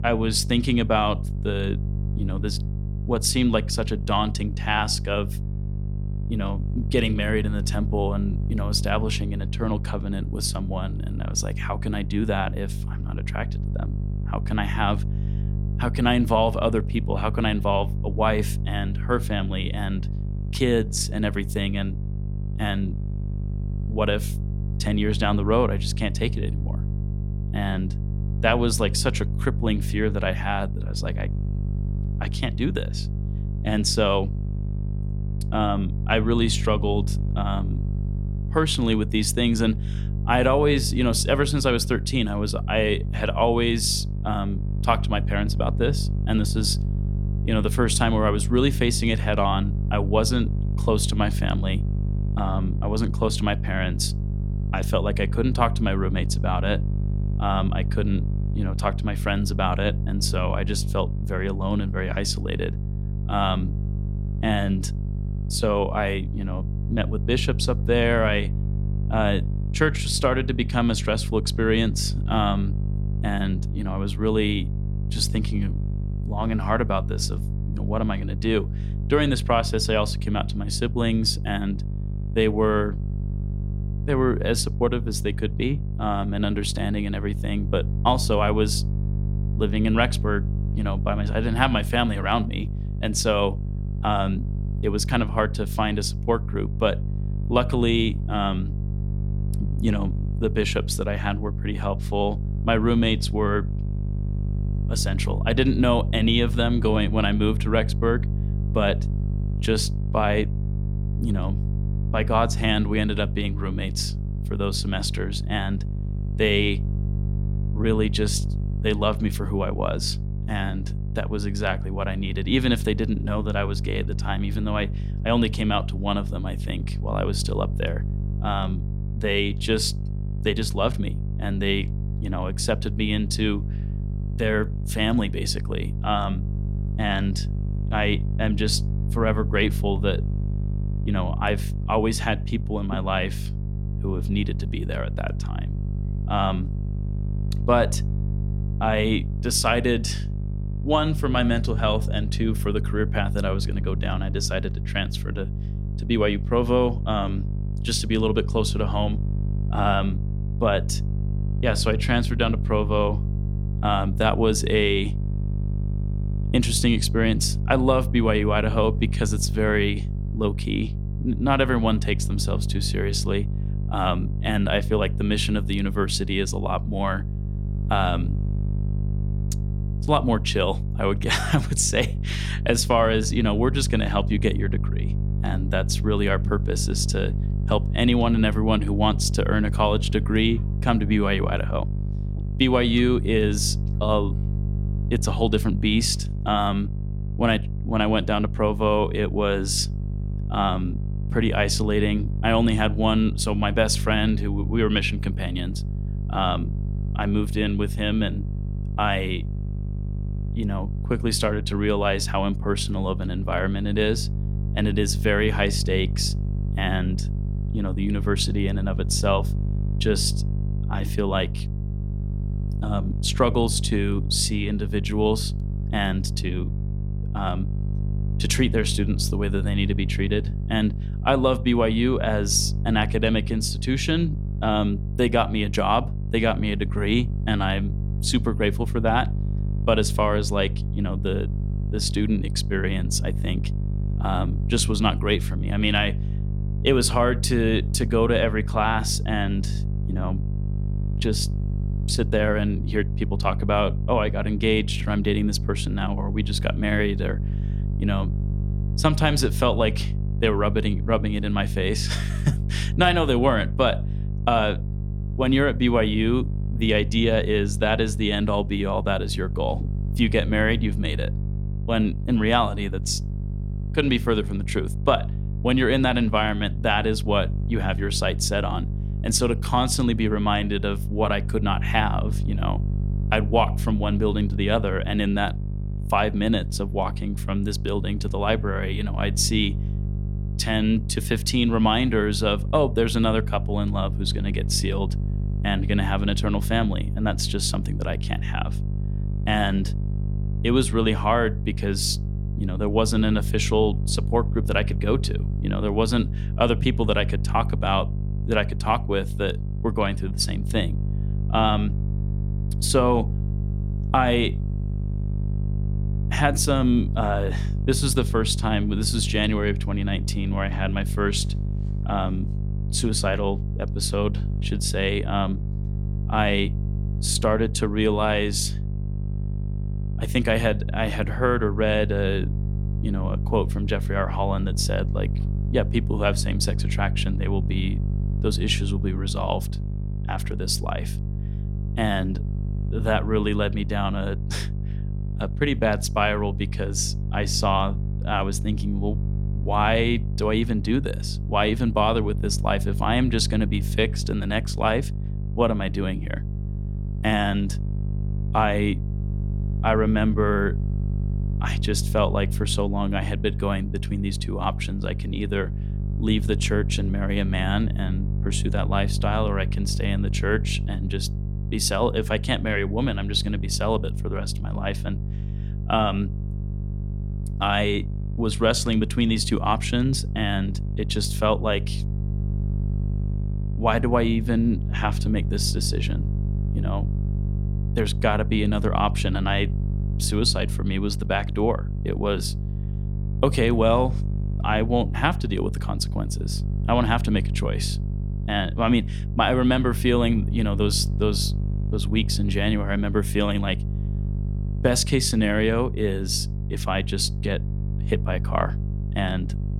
I was thinking about the, you know, this what seemed like such a daunting task of you know getting married in the temple and you know establishing an eternal covenant with someone and i was like how can i do that if i'm not attracted to them how can i have how can i involve other people how can i involve a wife and her family and kids and everything and and what if 10 years down the road i just can't take it anymore and that was like such a crippling fear that i had that i was like i i can't do this and so um, i really struggled um, personally with these things and i had always you know ever since i was 13 i was i had always um, talked to my parents about this and this is you know the first time where i was really facing it head on i wasn't close to my family um, i wasn't close to my parents i felt like i couldn't talk to my roommates about it um, i couldn't you know, talk to my friends about it. And so I just felt very alone and very isolated. Um, and so I, you know, met with bishops up there. I uh, Church started to become a stressful experience. Um, and, you know, I was really just thinking long and hard about this of, you know, what am I going to do? During this process, I also came out to my siblings and they were they were as supportive as they could be um, and understanding and everything but also i was living in rexburg you know by myself i didn't have my family around me and so um, it was kind of hard to find a support group but luckily um, you know the bishops that i had were pretty helpful my roommates were essential i didn't know any of them going when i moved to rexburg but just by you know by god's hand we ended up being roommates for those semesters and they really just they loved me for who i was and that was exactly what i needed even if they didn't know that i was gay at the time even though i i only came out to one of them i think while i was still up there um they just they just loved me and they you know accepted me into their family basically um and i am just forever grateful that you know, I've always had people in my life who have needed to be there at that time, um, but I decided one for my mental health and two for the career path that I was going to go down. I decided to transfer to to BYU Provo um, just to be a little bit closer to home. Um, but yeah, so I transferred down to Provo. Um, that was an interesting experience. I love BYU Idaho because it's very low key. Not everyone takes themselves too seriously, um, and I feel like the mission of the university is a lot more—it's um, a lot more chill. I would get, I would say, as far as you know, we're just going to help you get your degree, and that's really our purpose: is to help anyone and everyone who wants to earn a college degree come to BYU Idaho. BYU is a—it's a whole different beast. Um, when I when I went down to Provo, it was. Um, Pretty isolating. I only had one. So, my best friend, who we were mission companions, um, I moved in with him and I, you know, quickly started to realize how impersonal of an environment it is. And it is very high stakes. And, you know, the university in and of itself just, I feel like, um, struggles to see individuals and to, um, to treat their students the way that they need to be treated. And I love BYU as an academic institution. Um, they got me a job, they got me a degree, and I'm super grateful for that. But as far as like, you know, the the student experience, I think um, just was not great for me. I mean, I it was hard to to go to every class and, you know, just sit there and hear people talk about, oh, I got engaged or I'm dating this person now, or we just got married or. You know, sometimes it felt like they were rubbing rubbing it in my face. no, I know they weren't. But uh, when you're at BYU, the idea is that is the end all be all. That is your goal. If you get married, you've made it. When in reality, that's couldn't be further from the truth. But when you're in that environment, that is what you have your sights set on. And so to constantly be reminded of what I could not have, you know, I'd walk from one building to the other, and in that Five minutes of walking from this building to the library, you know, I'd see 10 to 15 reminders of, oh, there's another couple in love who's going to get sealed and going to have an eternal family. And that's just something that I can't have. And it was really hard because, you know, there wasn't an official support group that I could go to. You know, there wasn't other people that I could talk about, that I could talk with that were going through the same thing. Um, so I, had some. Uh, this was the first time. This was January of 2019, where I had my first um, suicidal episode. Should say, um, I started to realize. I think I had I had heard or read a, you know, a quote from Jeffrey R. Holland that said, like, yeah, people who have same sex attraction, they will be those issues will be resolved after this life, and that really led me down a. a pretty bad spiral because i saw i was thinking well why do i even do this why even bother with this life if i am just going to be fixed in the next life what am i doing here and i i remember i just felt like for so long i had been going between these two options i can either leave the church and marry a man and pursue that lifestyle or i can stay in the church and just be cel- If I can't marry a woman, I'm just going to be celibate for the rest of my life. And um, I was wrestling between these two options, and it just felt like, why do I even have to make this decision? You know, there's got to be another option. And I suicide for me was the back door. It was okay. Well, I won't have to deal with the consequences. I won't have to make a choice. And well, I mean, I remember feeling, you know, those those those weeks in January, I remember feeling like best case scenario is if I just get hit by a car and